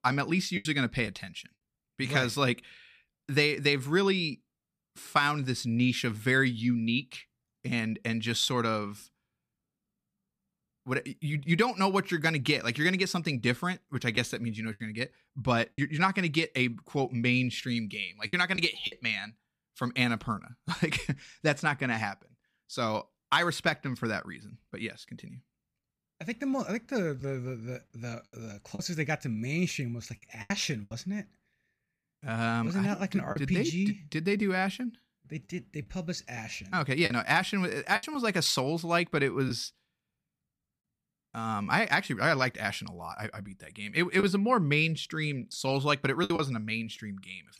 I'm at least usually going to pay attention because, right. like, they they've really found this niche of very unique and and just sort of. What, you you don't know what you're gonna get. Like you're gonna get something different, which I guess that means you know what you're gonna get. But you're, you're not gonna get a quote mainstream game. Like you're not gonna get Hitman from Annapurna. Like that's not gonna happen. So I respect them for that reason. But yes, continue. I think the mo- I think the the, the the the closest they got to mainstream was like Ashen, wasn't it? Um, wasn't I that did, like an RPG? Did they, did, did they do Ashen? They did. They published Ashen. Okay, yeah. No, Ashen was Ashen was like a Souls like, but it was. Um, I actually I liked Ashen a lot. I, I beat that game. It it was a more mainstream Souls like, but it really wasn't a mainstream game. If